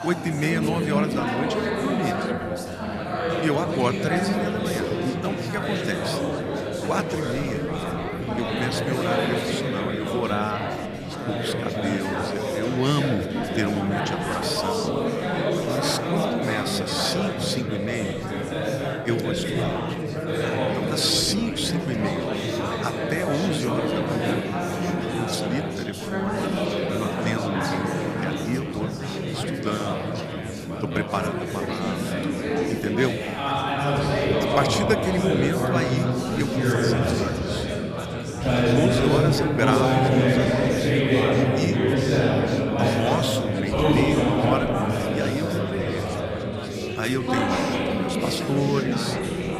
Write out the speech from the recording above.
oito e meia, nove horas da noite eu vou dormir. E Eu acordo três e meia da manhã. Então o que que acontece? Quatro e meia eu começo meu horário devocional. Aí eu vou orar, vou buscar Deus. Eu amo ter um momento de adoração. Mas, quando começa 5, 5 e meia, eu vou estudar. Então, das 5, 5 e meia até 11 horas da manhã, eu desligo o telefone, eu não atendo ninguém, porque ali eu estou estudando, estou uhum. preparando a palavra. Entendeu? A partir daquele momento aí, eu vou fazer os vídeos. 11 tá. horas eu gravo os meus vídeos e, almoço, meio de meia, uma hora, e aí eu vou para a igreja. Aí eu tenho um encontro com meus pastores,